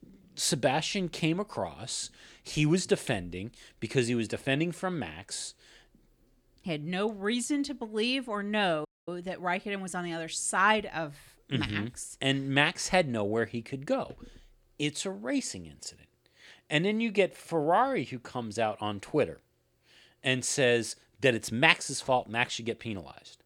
Sebastian came across, he was defending because he was defending from Max. Had no reason to believe or know that Raikkonen was on the other side of mm-hmm. Max. And Max had nowhere he could go. It's a racing incident. And then you get Ferrari who comes out on Twitter and says that it's Max's fault. Max should get penalized.